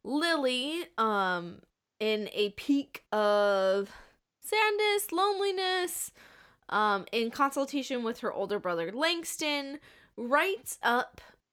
Lily, um, in a peak of sadness, loneliness, um in consultation with her older brother langston writes up